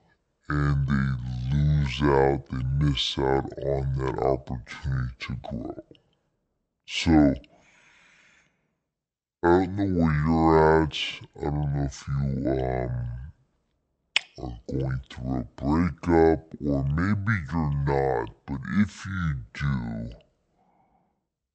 And they lose out, they miss out on that opportunity to grow. So I don't know where you're at. I don't know if you um, are going through a breakup or maybe you're not, but if you do,